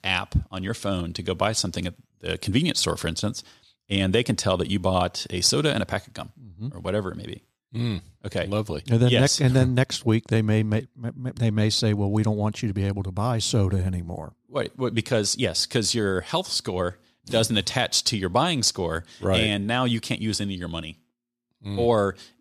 app on your phone to go buy something at the convenience store, for instance, and they can tell that you bought a soda and a packet of gum mm-hmm. or whatever it may be. Mm, okay, lovely. And then, yes. next, and then next week they may, may, may, they may say, "Well, we don't want you to be able to buy soda anymore." Right? Because yes, because your health score doesn't attach to your buying score, right. and now you can't use any of your money, mm. or